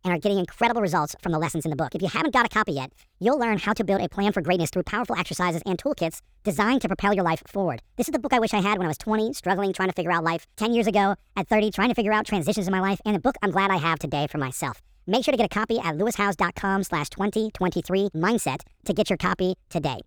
and are getting incredible results from the lessons in the book. If you haven't got a copy yet, You'll learn how to build a plan for greatness through powerful exercises and toolkits designed to propel your life forward. This is the book I wish I had when I was 20, struggling, trying to figure out life. 10 years ago, at 30, trying to figure out transitions in my life, and the book I'm glad I have today for myself. Make sure to get a copy at lewishouse.com/2023mindset to get your copy today.